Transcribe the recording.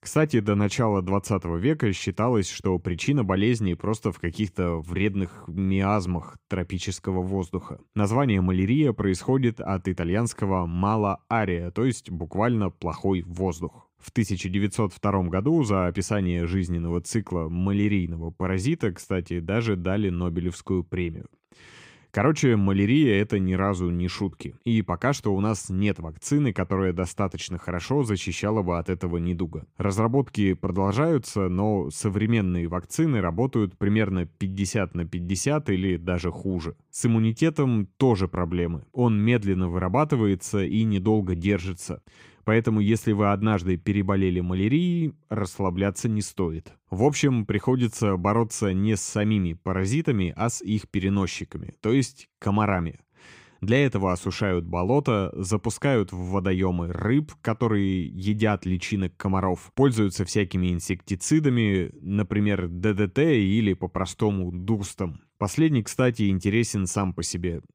Кстати, до начала 20 века считалось, что причина болезни просто в каких-то вредных миазмах тропического воздуха. Название малярия происходит от итальянского «мала-ария», то есть буквально «плохой воздух». В 1902 году за описание жизненного цикла малярийного паразита, кстати, даже дали Нобелевскую премию. Короче, малярия — это ни разу не шутки. И пока что у нас нет вакцины, которая достаточно хорошо защищала бы от этого недуга. Разработки продолжаются, но современные вакцины работают примерно 50 на 50 или даже хуже. С иммунитетом тоже проблемы. Он медленно вырабатывается и недолго держится. Поэтому, если вы однажды переболели малярией, расслабляться не стоит. В общем, приходится бороться не с самими паразитами, а с их переносчиками, то есть комарами. Для этого осушают болото, запускают в водоемы рыб, которые едят личинок комаров, пользуются всякими инсектицидами, например, ДДТ или по-простому дурстом. Последний, кстати, интересен сам по себе.